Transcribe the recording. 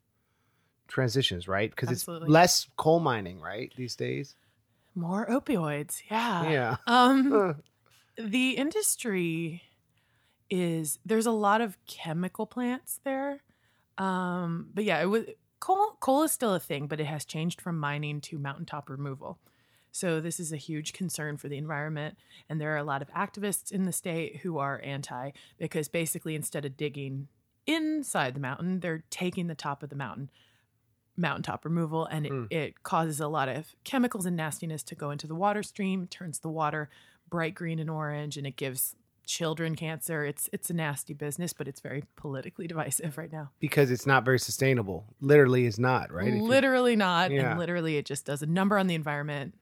transitions right because it's less coal mining right these days more opioids yeah yeah um, huh. the industry is there's a lot of chemical plants there um, but yeah it was coal, coal is still a thing but it has changed from mining to mountaintop removal so this is a huge concern for the environment, and there are a lot of activists in the state who are anti because basically instead of digging inside the mountain, they're taking the top of the mountain, mountaintop removal, and it, mm. it causes a lot of chemicals and nastiness to go into the water stream, turns the water bright green and orange, and it gives children cancer. It's it's a nasty business, but it's very politically divisive right now because it's not very sustainable. Literally, is not right. If literally not, yeah. and literally it just does a number on the environment.